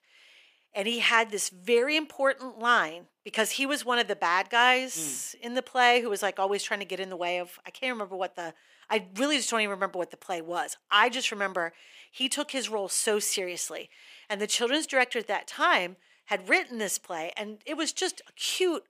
And he had this very important line because he was one of the bad guys mm. in the play who was like always trying to get in the way of, I can't remember what the, I really just don't even remember what the play was. I just remember he took his role so seriously. And the children's director at that time, had written this play and it was just a cute